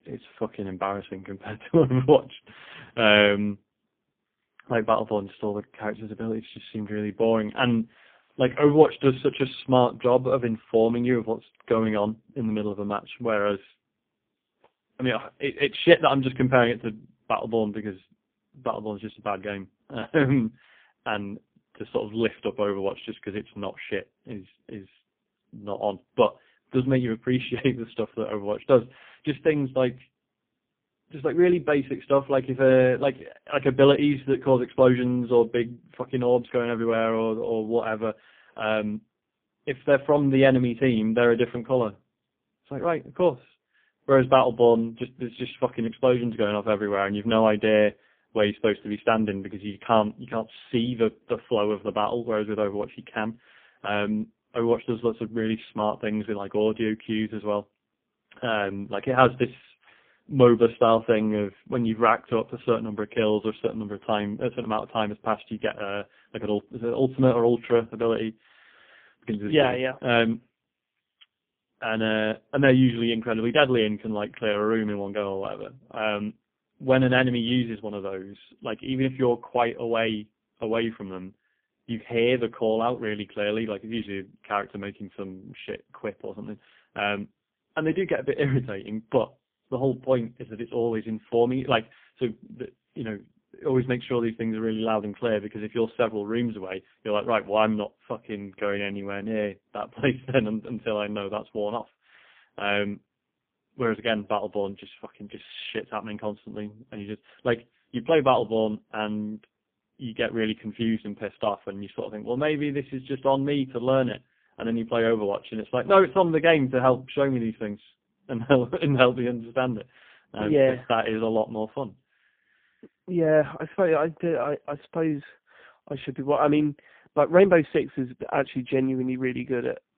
it's fucking embarrassing compared to Overwatch. Um, like, Battleborn, just all the characters' abilities just seemed really boring. And. Like Overwatch does such a smart job of informing you of what's going on in the middle of a match, whereas, I mean, it's shit that I'm just comparing it to Battleborn because Battleborn is just a bad game, and to sort of lift up Overwatch just because it's not shit is is not on, but it does make you appreciate the stuff that Overwatch does, just things like. Just like really basic stuff, like if uh, like like abilities that cause explosions or big fucking orbs going everywhere or or whatever, um, if they're from the enemy team, they're a different color. It's like right, of course. Whereas Battleborn just there's just fucking explosions going off everywhere, and you've no idea where you're supposed to be standing because you can't you can't see the the flow of the battle. Whereas with Overwatch, you can. Um, Overwatch does lots of really smart things with like audio cues as well. Um, like it has this. MOBA style thing of when you've racked up a certain number of kills or a certain number of time a certain amount of time has passed, you get a like an is ultimate or ultra ability. It begins with yeah, you. yeah, um, and uh, and they're usually incredibly deadly and can like clear a room in one go or whatever. Um, when an enemy uses one of those, like even if you're quite away away from them, you hear the call out really clearly. Like it's usually a character making some shit quip or something, um, and they do get a bit irritating, but. The whole point is that it's always informing you. Like, so, the, you know, always make sure these things are really loud and clear because if you're several rooms away, you're like, right, well, I'm not fucking going anywhere near that place then until I know that's worn off. Um, whereas again, Battleborn, just fucking, just shit's happening constantly. And you just, like, you play Battleborn and you get really confused and pissed off and you sort of think, well, maybe this is just on me to learn it. And then you play Overwatch and it's like, no, it's on the game to help show me these things. And help, and help me understand it um, yeah that is a lot more fun yeah i suppose i do i, I suppose i should be what well, i mean like rainbow six is actually genuinely really good at